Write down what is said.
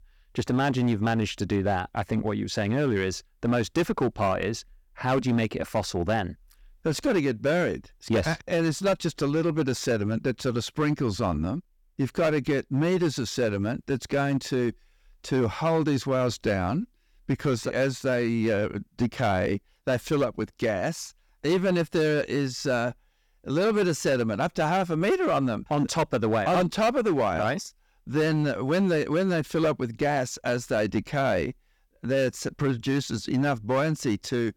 just imagine you've managed to do that i think what you were saying earlier is the most difficult part is how do you make it a fossil then it's got to get buried yes and it's not just a little bit of sediment that sort of sprinkles on them you've got to get meters of sediment that's going to to hold these whales down because as they uh, decay they fill up with gas even if there is uh, a little bit of sediment, up to half a meter on them, on top of the whale. On top of the whale, nice. then when they when they fill up with gas as they decay, that produces enough buoyancy to